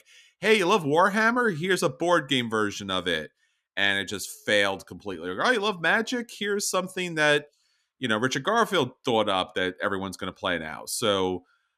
hey, you love Warhammer? Here's a board game version of it. And it just failed completely. Like, oh, you love Magic? Here's something that, you know, Richard Garfield thought up that everyone's going to play now. So,